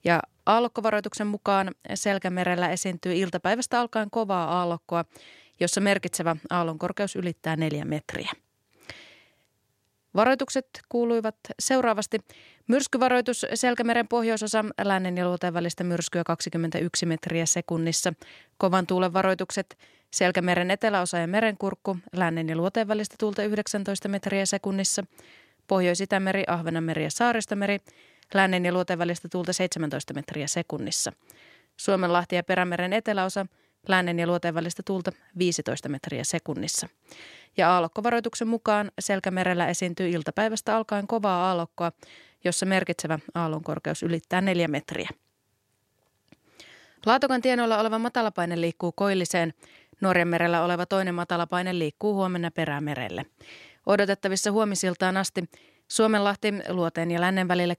Ja aallokkovaroituksen mukaan Selkämerellä esiintyy iltapäivästä alkaen kovaa aallokkoa, jossa merkitsevä aallon korkeus ylittää 4 metriä. Varoitukset kuuluivat seuraavasti. Myrskyvaroitus Selkämeren pohjoisosa, lännen ja luoteen välistä myrskyä 21 metriä sekunnissa. Kovan tuulen varoitukset Selkämeren eteläosa ja merenkurkku, lännen ja luoteen välistä tuulta 19 metriä sekunnissa. Pohjois-Itämeri, Ahvenanmeri ja Saaristomeri. Lännen ja luoteen välistä tuulta 17 metriä sekunnissa. Suomenlahti ja Perämeren eteläosa. Lännen ja luoteen välistä tuulta 15 metriä sekunnissa. Ja aallokkovaroituksen mukaan Selkämerellä esiintyy iltapäivästä alkaen kovaa aallokkoa, jossa merkitsevä korkeus ylittää 4 metriä. Laatokan tienoilla oleva matalapaine liikkuu koilliseen. Norjanmerellä oleva toinen matalapaine liikkuu huomenna perämerelle. Odotettavissa huomisiltaan asti Suomenlahti luoteen ja lännen välille